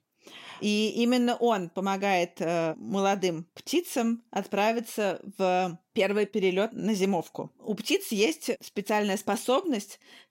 И именно он помогает э, молодым птицам отправиться в первый перелет на зимовку. У птиц есть специальная способность,